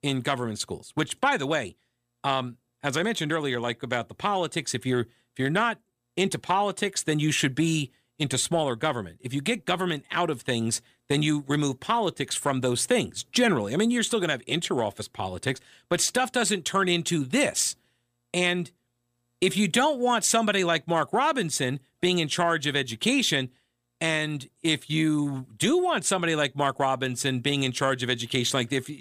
in government schools. Which, by the way, um, as I mentioned earlier, like about the politics. If you're if you're not into politics, then you should be. Into smaller government. If you get government out of things, then you remove politics from those things generally. I mean, you're still going to have inter office politics, but stuff doesn't turn into this. And if you don't want somebody like Mark Robinson being in charge of education, and if you do want somebody like Mark Robinson being in charge of education, like if